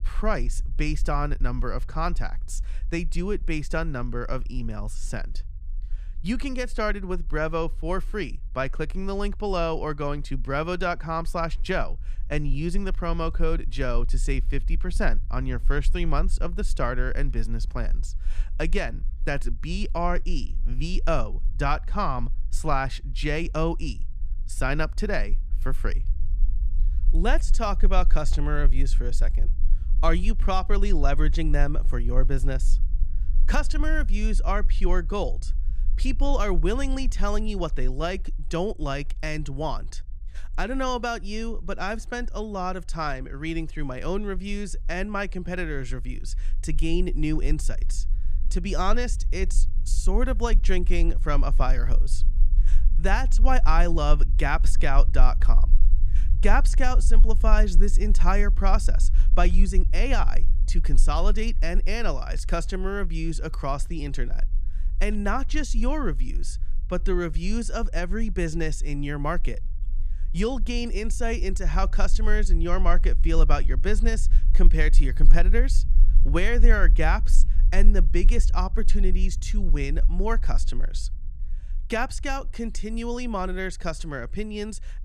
price based on number of contacts, they do it based on number of emails sent. You can get started with Brevo for free by clicking the link below or going to brevo.com slash Joe and using the promo code Joe to save 50% on your first three months of the starter and business plans. Again, that's brevo.com slash J O E. Sign up today for free. Let's talk about customer reviews for a second. Are you properly leveraging them for your business? Customer reviews are pure gold. People are willingly telling you what they like, don't like, and want. I don't know about you, but I've spent a lot of time reading through my own reviews and my competitors' reviews to gain new insights. To be honest, it's sort of like drinking from a fire hose. That's why I love GapScout.com. GapScout simplifies this entire process by using AI to consolidate and analyze customer reviews across the internet and not just your reviews but the reviews of every business in your market you'll gain insight into how customers in your market feel about your business compared to your competitors where there are gaps and the biggest opportunities to win more customers gap scout continually monitors customer opinions